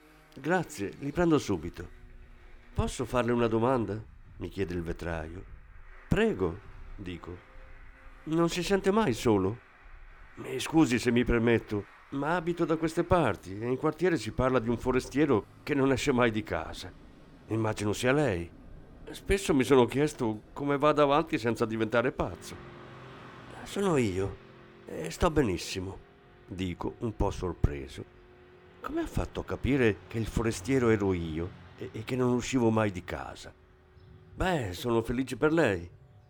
Grazie, li prendo subito. Posso farle una domanda? mi chiede il vetraio. Prego, dico. Non si sente mai solo? Mi scusi se mi permetto, ma abito da queste parti e in quartiere si parla di un forestiero che non esce mai di casa. Immagino sia lei. Spesso mi sono chiesto come vado avanti senza diventare pazzo. Sono io e sto benissimo, dico un po' sorpreso. Come ha fatto a capire che il forestiero ero io e che non uscivo mai di casa? Beh, sono felice per lei